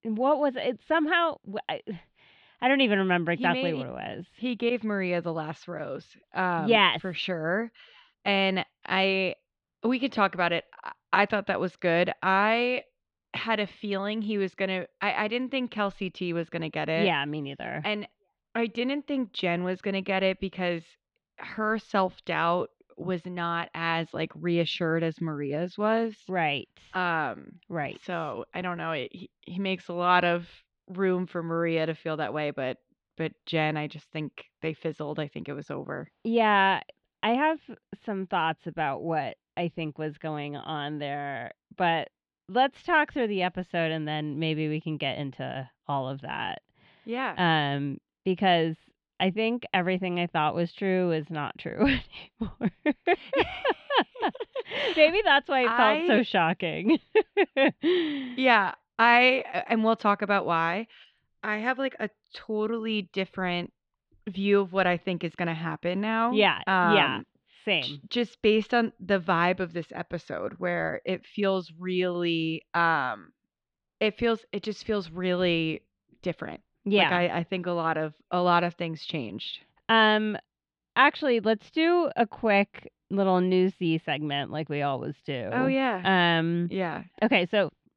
what was it? Somehow I don't even remember exactly made, what it was. He gave Maria the last rose, um, yes. for sure. And I we could talk about it. I thought that was good. I had a feeling he was gonna. I, I didn't think Kelsey T was gonna get it. Yeah, me neither. And I didn't think Jen was gonna get it because her self doubt was not as like reassured as Maria's was. Right. Um. Right. So I don't know. It he, he makes a lot of room for Maria to feel that way, but but Jen, I just think they fizzled. I think it was over. Yeah, I have some thoughts about what I think was going on there, but. Let's talk through the episode and then maybe we can get into all of that. Yeah. Um because I think everything I thought was true is not true anymore. maybe that's why it felt I, so shocking. yeah. I and we'll talk about why. I have like a totally different view of what I think is going to happen now. Yeah. Um, yeah. Same. Just based on the vibe of this episode where it feels really um it feels it just feels really different. Yeah, like I I think a lot of a lot of things changed. Um actually let's do a quick little newsy segment like we always do. Oh yeah. Um yeah. Okay, so